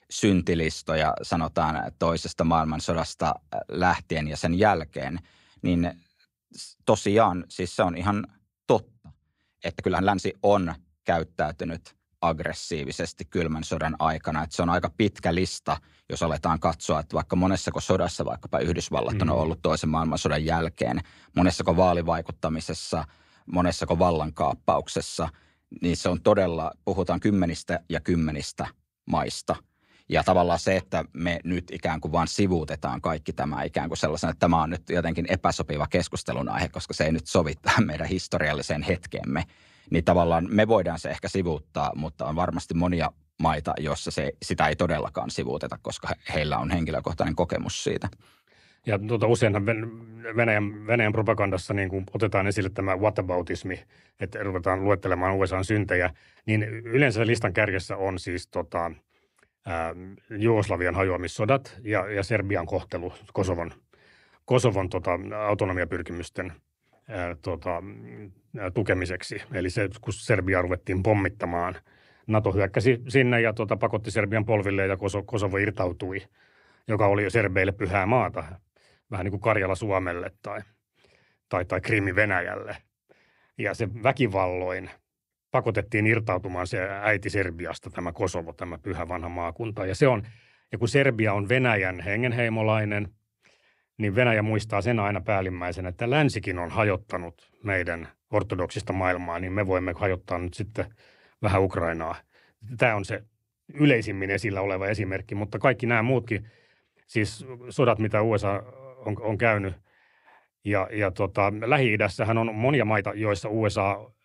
syntilistoja, sanotaan toisesta maailmansodasta lähtien ja sen jälkeen, niin tosiaan siis se on ihan totta, että kyllähän länsi on käyttäytynyt – aggressiivisesti kylmän sodan aikana, että se on aika pitkä lista, jos aletaan katsoa, että vaikka monessako sodassa vaikkapa Yhdysvallat mm-hmm. on ollut toisen maailmansodan jälkeen, monessako vaalivaikuttamisessa, monessako vallankaappauksessa, niin se on todella, puhutaan kymmenistä ja kymmenistä maista. Ja tavallaan se, että me nyt ikään kuin vaan sivuutetaan kaikki tämä ikään kuin sellaisena, että tämä on nyt jotenkin epäsopiva keskustelun aihe, koska se ei nyt sovittaa meidän historialliseen hetkemme, niin tavallaan me voidaan se ehkä sivuuttaa, mutta on varmasti monia maita, joissa se, sitä ei todellakaan sivuuteta, koska heillä on henkilökohtainen kokemus siitä. Ja tota useinhan Venäjän, Venäjän, propagandassa niin otetaan esille tämä whataboutismi, että ruvetaan luettelemaan USA syntejä, niin yleensä listan kärjessä on siis tota, Juoslavian hajoamissodat ja, ja, Serbian kohtelu Kosovon, Kosovon tota, autonomiapyrkimysten tukemiseksi. Eli se, kun Serbia ruvettiin pommittamaan, NATO hyökkäsi sinne ja pakotti Serbian polville ja Kosovo irtautui, joka oli jo Serbeille pyhää maata, vähän niin kuin Karjala Suomelle tai, tai, tai Krimi Venäjälle. Ja se väkivalloin pakotettiin irtautumaan se äiti Serbiasta, tämä Kosovo, tämä pyhä vanha maakunta. Ja, se on, ja kun Serbia on Venäjän hengenheimolainen, niin Venäjä muistaa sen aina päällimmäisenä, että länsikin on hajottanut meidän ortodoksista maailmaa, niin me voimme hajottaa nyt sitten vähän Ukrainaa. Tämä on se yleisimmin esillä oleva esimerkki, mutta kaikki nämä muutkin, siis sodat, mitä USA on, on käynyt, ja, ja tota, Lähi-idässähän on monia maita, joissa USA